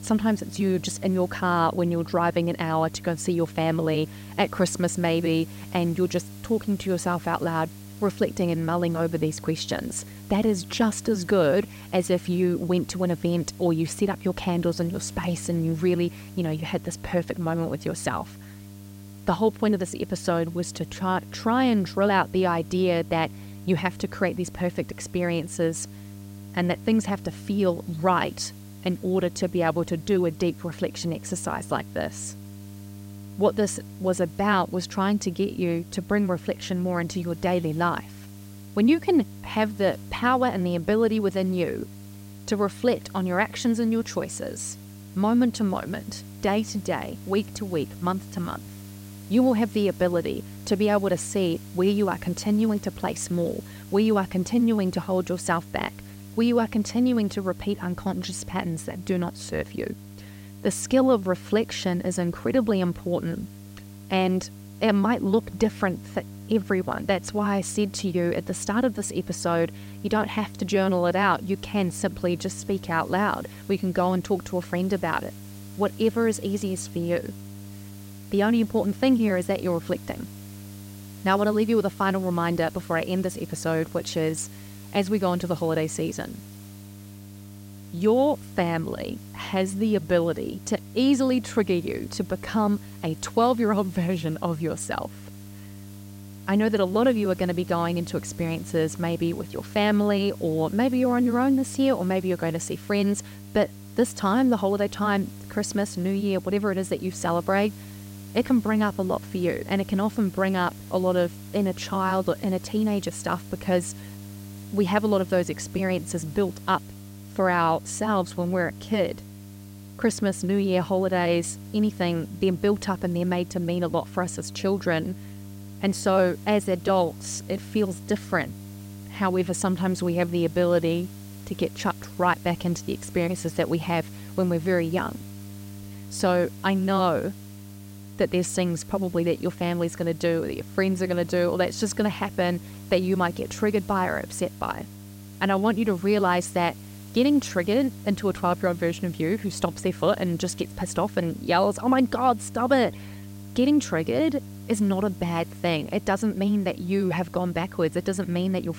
Sometimes it's you just in your car when you're driving an hour to go and see your family at Christmas, maybe, and you're just talking to yourself out loud, reflecting and mulling over these questions. That is just as good as if you went to an event or you set up your candles in your space and you really, you know, you had this perfect moment with yourself. The whole point of this episode was to try, try and drill out the idea that you have to create these perfect experiences and that things have to feel right in order to be able to do a deep reflection exercise like this. What this was about was trying to get you to bring reflection more into your daily life. When you can have the power and the ability within you to reflect on your actions and your choices, moment to moment, day to day, week to week, month to month, you will have the ability to be able to see where you are continuing to place more, where you are continuing to hold yourself back, where you are continuing to repeat unconscious patterns that do not serve you. The skill of reflection is incredibly important and it might look different for everyone. That's why I said to you at the start of this episode you don't have to journal it out, you can simply just speak out loud. We can go and talk to a friend about it, whatever is easiest for you. The only important thing here is that you're reflecting. Now, I want to leave you with a final reminder before I end this episode, which is as we go into the holiday season, your family has the ability to easily trigger you to become a 12 year old version of yourself. I know that a lot of you are going to be going into experiences maybe with your family, or maybe you're on your own this year, or maybe you're going to see friends, but this time, the holiday time, Christmas, New Year, whatever it is that you celebrate it can bring up a lot for you and it can often bring up a lot of inner child or inner teenager stuff because we have a lot of those experiences built up for ourselves when we're a kid christmas new year holidays anything being built up and they're made to mean a lot for us as children and so as adults it feels different however sometimes we have the ability to get chucked right back into the experiences that we have when we're very young so i know that there's things probably that your family's going to do, or that your friends are going to do, or that's just going to happen that you might get triggered by or upset by. And I want you to realize that getting triggered into a 12-year-old version of you who stomps their foot and just gets pissed off and yells, "Oh my God, stop it!" Getting triggered is not a bad thing. It doesn't mean that you have gone backwards. It doesn't mean that